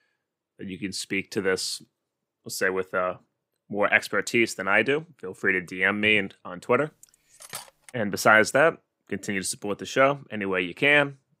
that you can speak to this, let's say with uh, more expertise than I do, feel free to DM me in, on Twitter. And besides that, continue to support the show any way you can.